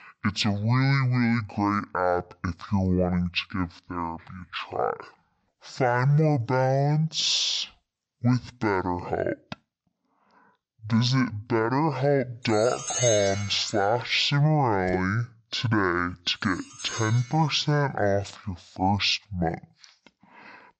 It's a really, really great app if you're wanting to give therapy a try. Find more balance with BetterHelp. Visit betterhelpcom Cimarelli today to get 10% off your first month.